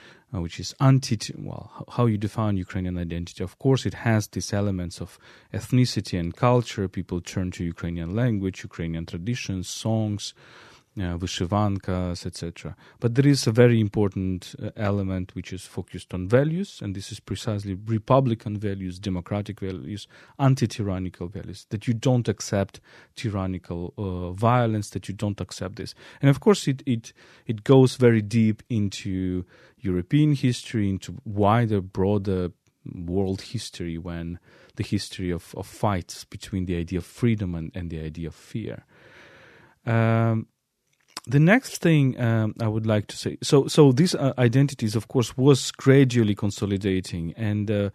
uh, which is anti to, well how you define Ukrainian identity. Of course, it has these elements of ethnicity and culture. People turn to Ukrainian language, Ukrainian traditions, songs, yeah, uh, vyshivanka etc but there is a very important uh, element which is focused on values and this is precisely republican values democratic values anti-tyrannical values that you don't accept tyrannical uh, violence that you don't accept this and of course it, it it goes very deep into european history into wider broader world history when the history of of fights between the idea of freedom and, and the idea of fear um the next thing um, I would like to say, so so these uh, identities, of course, was gradually consolidating and uh,